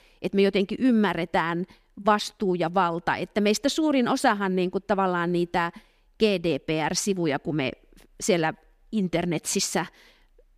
me jotenkin ymmärretään vastuu ja valta. että Meistä suurin osahan niin kuin, tavallaan niitä GDPR-sivuja, kun me siellä internetsissä